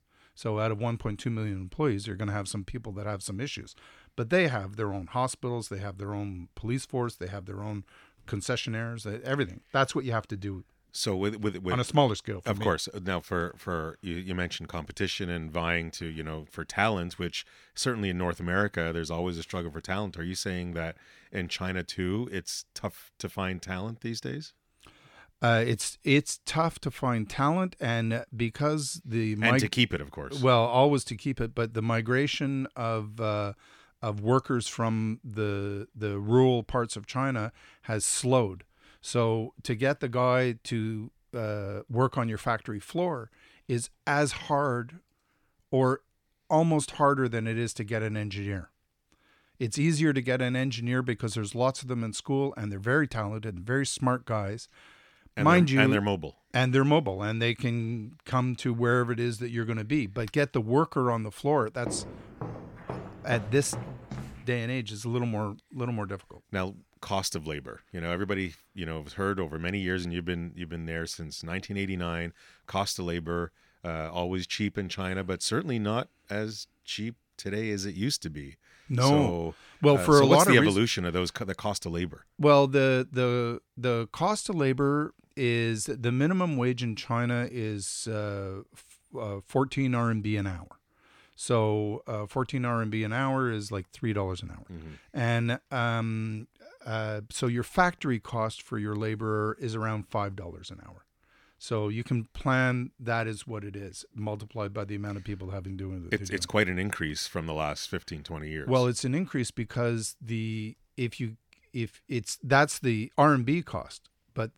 So out of 1.2 million employees, you're going to have some people that have some issues. But they have their own hospitals, they have their own police force, they have their own concessionaires, everything. That's what you have to do. So, with, with, with on a smaller scale, for of me. course. Now, for for you, you mentioned competition and vying to, you know, for talents, which certainly in North America there's always a struggle for talent. Are you saying that in China too, it's tough to find talent these days? Uh, it's it's tough to find talent, and because the mig- and to keep it, of course. Well, always to keep it, but the migration of uh, of workers from the the rural parts of China has slowed. So to get the guy to uh, work on your factory floor is as hard or almost harder than it is to get an engineer. It's easier to get an engineer because there's lots of them in school and they're very talented and very smart guys. And, Mind they're, you, and they're mobile. And they're mobile and they can come to wherever it is that you're going to be. But get the worker on the floor, that's at this Day and age is a little more, little more difficult now. Cost of labor, you know, everybody, you know, has heard over many years, and you've been, you've been there since 1989. Cost of labor uh, always cheap in China, but certainly not as cheap today as it used to be. No, so, well, for uh, a so lot of the reason- evolution of those, co- the cost of labor. Well, the the the cost of labor is the minimum wage in China is uh, f- uh, 14 RMB an hour so uh, 14 rmb an hour is like three dollars an hour mm-hmm. and um, uh, so your factory cost for your labor is around five dollars an hour so you can plan that is what it is multiplied by the amount of people having to do it it's quite an increase from the last 15 20 years. well it's an increase because the if you if it's that's the rmb cost but